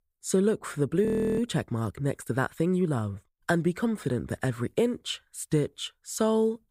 So look for the blue check mark next to that thing you love. And be confident that every inch, stitch, sole,